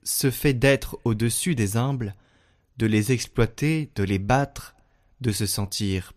se fait d'être au dessus des humbles, de les exploiter, de les battre, de se sentir